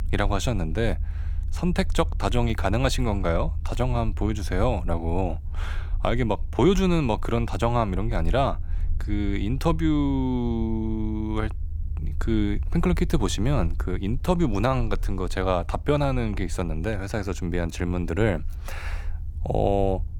하셨는데 선택적 다정이 가능하신 건가요? 다정한 보여주세요라고. 아, 이게 막, 보여주는 막 그런 다정함 이런 게 아니라, 그, 인터뷰, 그, 팬클럽 키트 보시면, 그, 인터뷰 문항 같은 거, 제가 답변하는 게 있었는데, 회사에서 준비한 질문들을, 어,